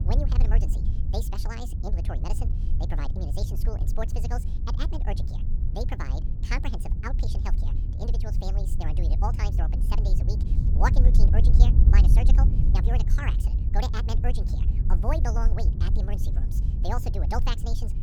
when you have an emergency they specialize in ambulatory medicine they provide immunization school and sports physicals at at Med urgent care they provide comprehensive outpatient health care to individuals families they're on duty at all times they're open seven days a week walk-in routine urgent care minor surgical now if you're in a car accident go to atmed urgent care avoid the long wait at the emergency rooms they also do adult vaccinations